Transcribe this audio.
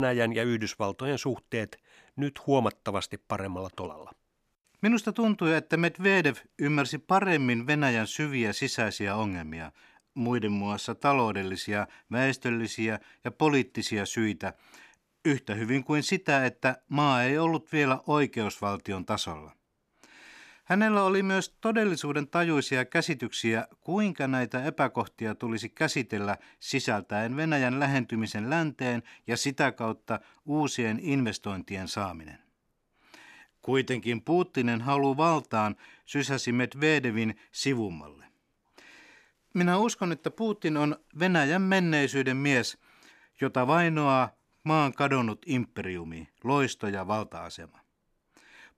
ja Yhdysvaltojen suhteet nyt huomattavasti paremmalla tolalla. Minusta tuntuu, että Medvedev ymmärsi paremmin Venäjän syviä sisäisiä ongelmia, muiden muassa taloudellisia, väestöllisiä ja poliittisia syitä, yhtä hyvin kuin sitä, että maa ei ollut vielä oikeusvaltion tasolla. Hänellä oli myös todellisuuden tajuisia käsityksiä, kuinka näitä epäkohtia tulisi käsitellä sisältäen Venäjän lähentymisen länteen ja sitä kautta uusien investointien saaminen. Kuitenkin Puuttinen halu valtaan sysäsi Medvedevin sivummalle. Minä uskon, että Putin on Venäjän menneisyyden mies, jota vainoa maan kadonnut imperiumi, loisto ja valta-asema.